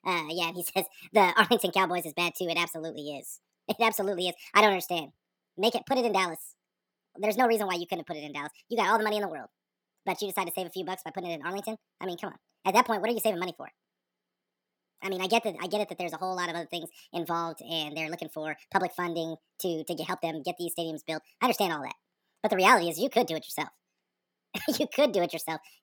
Uh yeah, and he says the Arlington Cowboys is bad too. It absolutely is. It absolutely is. I don't understand. Make it put it in Dallas. There's no reason why you couldn't have put it in Dallas. You got all the money in the world. But you decide to save a few bucks by putting it in Arlington? I mean, come on. At that point, what are you saving money for? i mean i get that i get it that there's a whole lot of other things involved and they're looking for public funding to to get help them get these stadiums built i understand all that but the reality is you could do it yourself you could do it yourself